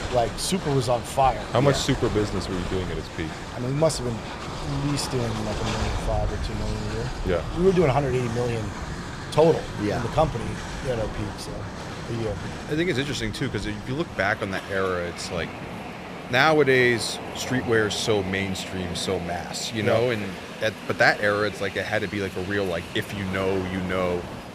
like super was on fire how much yeah. super business were you doing at its peak i mean we must have been at least doing like a million five or two million a year yeah we were doing 180 million Total yeah. in the company at our peak, so a year. I think it's interesting too because if you look back on that era, it's like nowadays streetwear is so mainstream, so mass, you know. Yeah. And that, but that era, it's like it had to be like a real, like if you know, you know,